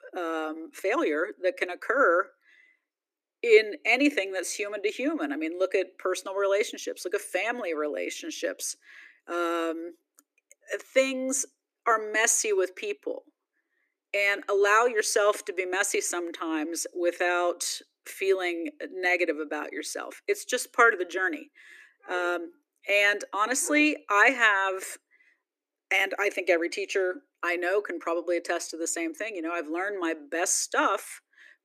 um, failure that can occur in anything that's human to human. I mean, look at personal relationships, look at family relationships. Um, things are messy with people, and allow yourself to be messy sometimes without feeling negative about yourself. It's just part of the journey. Um, and honestly, I have, and I think every teacher I know can probably attest to the same thing. You know, I've learned my best stuff